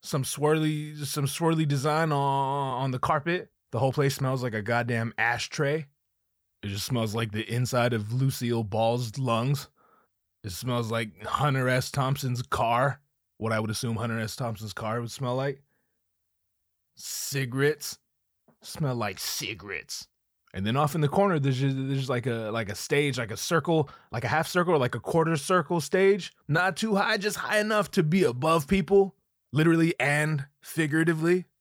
some swirly some swirly design on on the carpet the whole place smells like a goddamn ashtray it just smells like the inside of lucille ball's lungs it smells like Hunter S. Thompson's car. What I would assume Hunter S. Thompson's car would smell like. Cigarettes smell like cigarettes. And then off in the corner, there's just, there's like a like a stage, like a circle, like a half circle or like a quarter circle stage. Not too high, just high enough to be above people. Literally and figuratively.